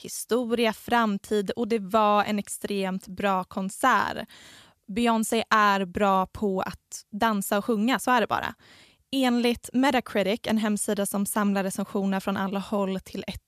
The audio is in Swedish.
historia, framtid och det var en extremt bra konsert. Beyoncé är bra på att dansa och sjunga, så är det bara. Enligt Metacritic, en hemsida som samlar recensioner från alla håll till ett